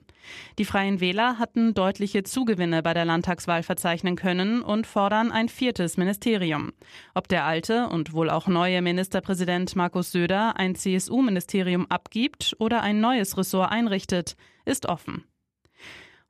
Die freien Wähler hatten deutliche Zugewinne bei der Landtagswahl verzeichnen können und fordern ein viertes Ministerium. Ob der alte und wohl auch neue Ministerpräsident Markus Söder ein CSU-Ministerium abgibt oder ein neues Ressort einrichtet, ist offen.